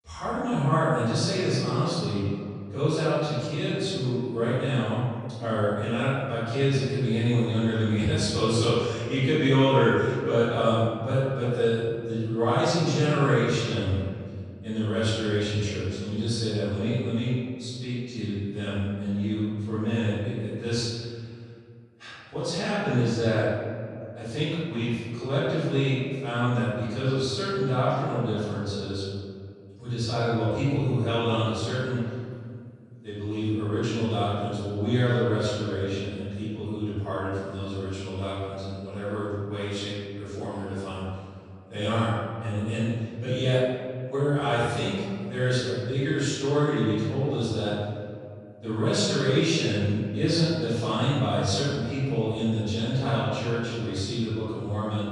part of my heart and i just say this honestly goes out to kids who right now or and I, by kids, it could be anyone younger than me, I suppose. So you could be older, but um, but but the the rising generation in the Restoration Church. Let me just say that. Let me let me speak to them and you for a minute. This what's happened is that I think we've collectively found that because of certain doctrinal differences, we decided well people who held on to certain they believe original doctrines well we are the restoration and people who departed from those original doctrines in whatever way shape or form they're defined they aren't and and but yet where i think there's a bigger story to be told is that the restoration isn't defined by certain people in the gentile church who received the book of mormon